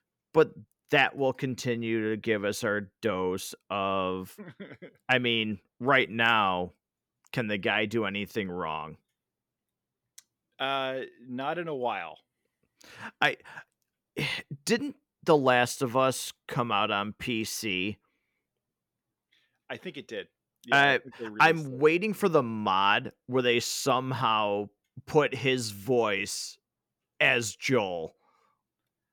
but that will continue to give us our dose of I mean, right now, can the guy do anything wrong? uh not in a while i didn't the last of us come out on pc i think it did yeah, uh, I think really i'm smart. waiting for the mod where they somehow put his voice as joel